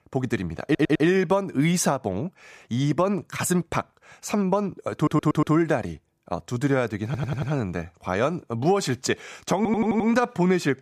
보기 드립니다. 1번 의사봉, 2번 가슴팍, 3번 돌다리. 어, 두드려야 되긴 하는데, 과연 무엇일지. 정답 보내실